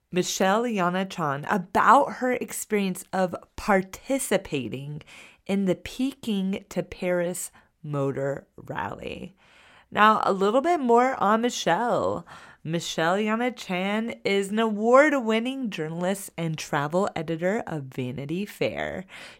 Michelle Yana Chan, about her experience of participating in the Peking to Paris Motor Rally. Now, a little bit more on Michelle michelle yana chan is an award-winning journalist and travel editor of vanity fair